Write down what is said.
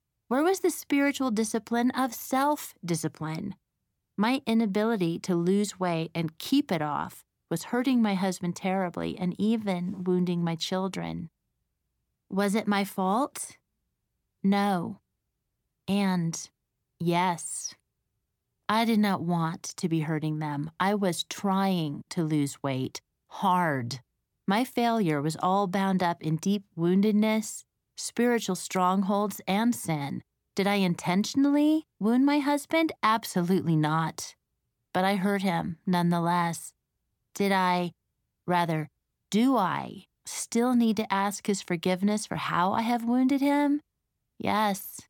Where was the spiritual discipline of self-discipline? My inability to lose weight and keep it off was hurting my husband terribly and even wounding my children. Was it my fault? No. And yes, I did not want to be hurting them. I was trying to lose weight, hard. My failure was all bound up in deep woundedness, spiritual strongholds, and sin. Did I intentionally wound my husband? Absolutely not. But I hurt him nonetheless. Did I, rather, do I still need to ask his forgiveness for how I have wounded him? Yes,